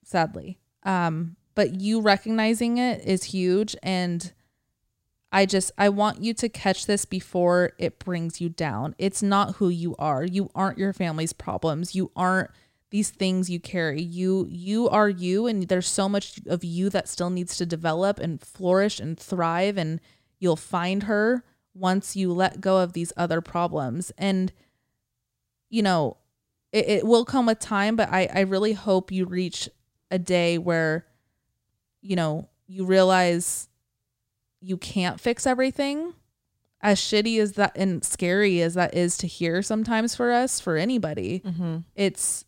sadly um but you recognizing it is huge and i just i want you to catch this before it brings you down it's not who you are you aren't your family's problems you aren't these things you carry you you are you and there's so much of you that still needs to develop and flourish and thrive and you'll find her once you let go of these other problems and you know it, it will come with time but i i really hope you reach a day where you know you realize you can't fix everything as shitty as that and scary as that is to hear sometimes for us for anybody mm-hmm. it's